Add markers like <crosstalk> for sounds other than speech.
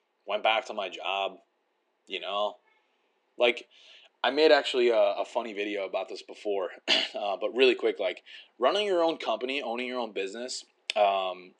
went back to my job. You know, like I made actually a, a funny video about this before. <laughs> uh, but really quick, like running your own company, owning your own business um,